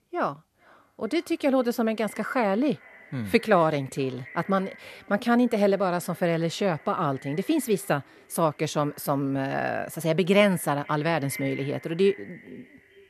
Ja, och det tycker jag låter som en ganska skälig Mm. förklaring till att man, man kan inte heller bara som förälder köpa allting. Det finns vissa saker som, som så att säga, begränsar all världens möjligheter. Och det